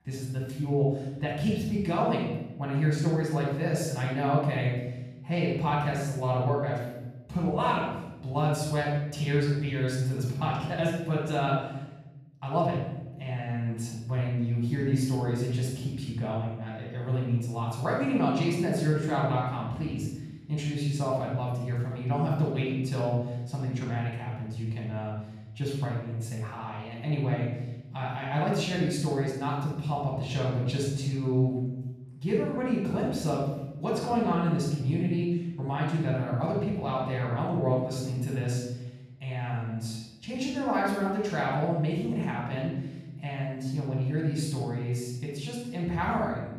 This is the fuel that keeps me going when I hear stories like this. And I know, okay, hey, the podcast is a lot of work. I've put a lot of blood, sweat, tears, and beers into this podcast, but uh, I love it. And when you hear these stories, it just keeps you going. It really means a lot. So, write me an email, jason at zero to Please introduce yourself. I'd love to hear from you. You don't have to wait until something dramatic happens. You can uh, just write me and say hi. Anyway, I, I like to share these stories not to pump up the show, but just to give everybody a glimpse of what's going on in this community. Remind you that there are other people out there around the world listening to this and changing their lives around the travel and making it happen. And, you know, when you hear these stories, it's just empowering